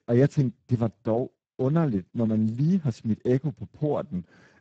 og jeg tænkte det var dog underligt, når man lige har smidt ekko på porten,